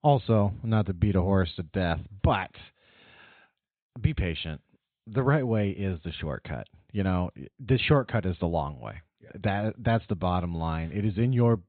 Also, not to beat a horse to death, but be patient. The right way is the shortcut. You know, the shortcut is the long way. Yeah. That that's the bottom line. It is in your